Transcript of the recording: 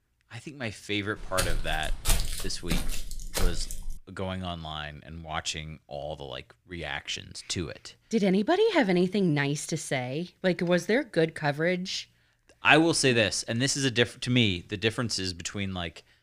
I think my favorite part of that this week was going online and watching all the like reactions to it. Did anybody have anything nice to say? Like, was there good coverage? I will say this, and this is a different to me. The differences between like